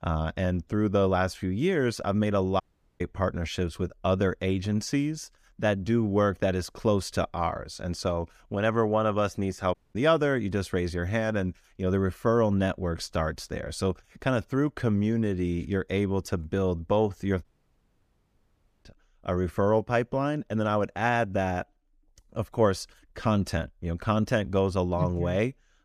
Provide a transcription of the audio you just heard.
and through the last few years, I've made a lot great partnerships with other agencies that do work that is close to ours. And so whenever one of us needs help the other, you just raise your hand and you know the referral network starts there. So kind of through community you're able to build both your a referral pipeline and then I would add that of course content. You know content goes a long okay. way.